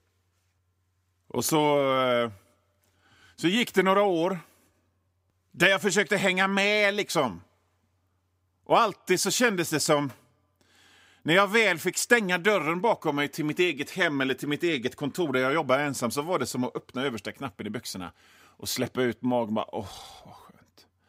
Och så, så gick det några år där jag försökte hänga med, liksom. Och alltid så kändes det som... När jag väl fick stänga dörren bakom mig till mitt eget hem eller till mitt eget kontor där jag jobbar ensam så var det som att öppna översta knappen i byxorna och släppa ut magma. Oh, vad skönt.